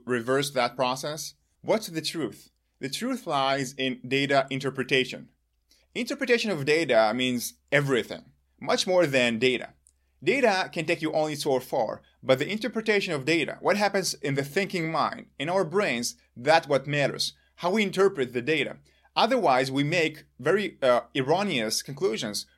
reverse that process? What's the truth? The truth lies in data interpretation. Interpretation of data means everything, much more than data. Data can take you only so far, but the interpretation of data, what happens in the thinking mind, in our brains, that's what matters, how we interpret the data. Otherwise, we make very uh, erroneous conclusions.